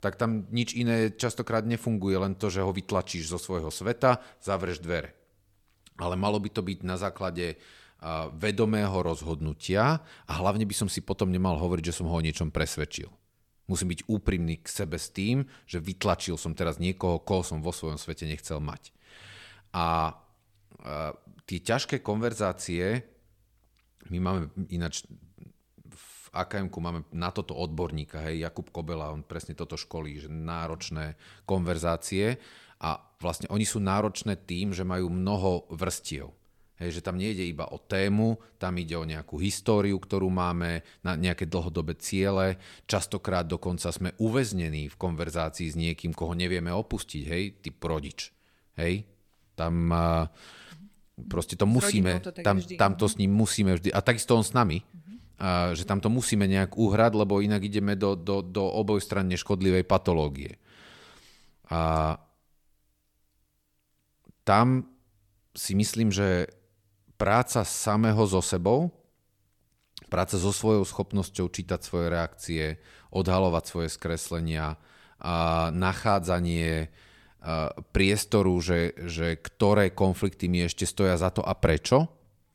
tak tam nič iné častokrát nefunguje. Len to, že ho vytlačíš zo svojho sveta, zavreš dvere. Ale malo by to byť na základe vedomého rozhodnutia a hlavne by som si potom nemal hovoriť, že som ho o niečom presvedčil. Musím byť úprimný k sebe s tým, že vytlačil som teraz niekoho, koho som vo svojom svete nechcel mať. A, a tie ťažké konverzácie, my máme ináč akm máme na toto odborníka, hej, Jakub Kobela, on presne toto školí, že náročné konverzácie a vlastne oni sú náročné tým, že majú mnoho vrstiev. Hej, že tam nejde iba o tému, tam ide o nejakú históriu, ktorú máme, na nejaké dlhodobé ciele. Častokrát dokonca sme uväznení v konverzácii s niekým, koho nevieme opustiť, hej, ty prodič. Hej, tam a, proste to s musíme, to tam, vždy. tam to s ním musíme vždy, a takisto on s nami, a že tam to musíme nejak uhrať, lebo inak ideme do, do, do strany škodlivej patológie. A tam si myslím, že práca samého so sebou, práca so svojou schopnosťou čítať svoje reakcie, odhalovať svoje skreslenia, a nachádzanie priestoru, že, že ktoré konflikty mi ešte stoja za to a prečo